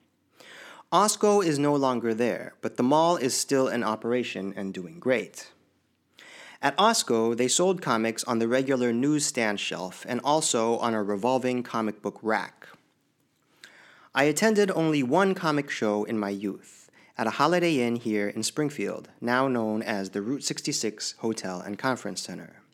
Osco is no longer there, but the mall is still in operation and doing great. At Osco, they sold comics on the regular newsstand shelf and also on a revolving comic book rack. I attended only one comic show in my youth at a holiday inn here in Springfield, now known as the Route 66 Hotel and Conference Center.